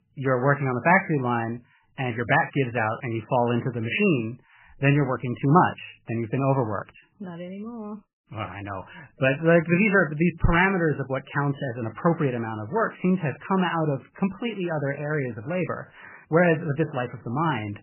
you're working on the factory line and your back gives out and you fall into the machine then you're working too much then you've been overworked. not anymore well i know but like but these are these parameters of what counts as an appropriate amount of work seem to have come out of completely other areas of labor whereas with this life of the mind